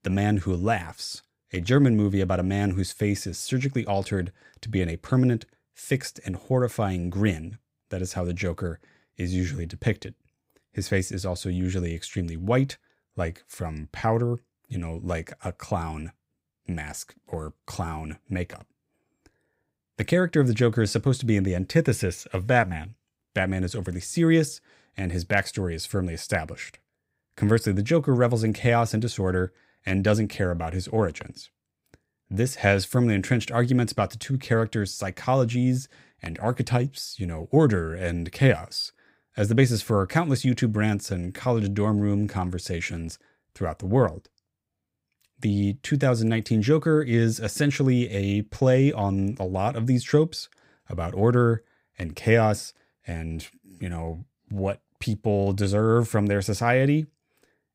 The Man Who Laughs, a German movie about a man whose face is surgically altered to be in a permanent, fixed, and horrifying grin. That is how the Joker is usually depicted. His face is also usually extremely white. Like from powder, you know, like a clown mask or clown makeup. The character of the Joker is supposed to be in the antithesis of Batman. Batman is overly serious and his backstory is firmly established. Conversely, the Joker revels in chaos and disorder and doesn't care about his origins. This has firmly entrenched arguments about the two characters' psychologies and archetypes, you know, order and chaos. As the basis for countless YouTube rants and college dorm room conversations throughout the world. The 2019 Joker is essentially a play on a lot of these tropes about order and chaos and, you know, what people deserve from their society.